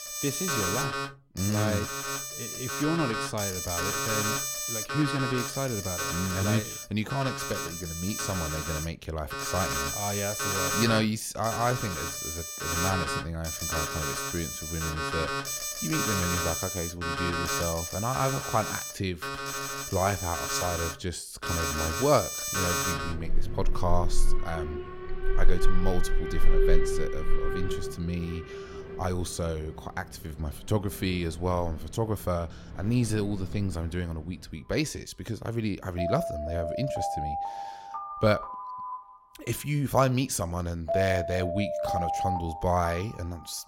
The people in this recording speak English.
this is your life mm. like if you're not excited about it then like who's going to be excited about it and, like, you, and you can't expect that you're going to meet someone they're going to make your life exciting oh yeah that's the worst you yeah. know you i, I think as, as, a, as a man it's something i think i've kind of experienced with women is that you meet them and you're like okay so what do you do with yourself and i have a quite active life outside of just kind of my work you know we, we make this podcast um i go to multiple different events that have, of interest to me I also quite active with my photography as well. I'm a photographer. And these are all the things I'm doing on a week to week basis because I really, I really love them. They have interest to in me. But if you if I meet someone and their their week kind of trundles by and I'm just,